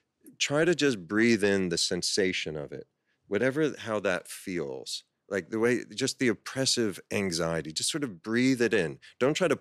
try to just breathe in the sensation of it whatever how that feels like the way, just the oppressive anxiety, just sort of breathe it in. Don't try to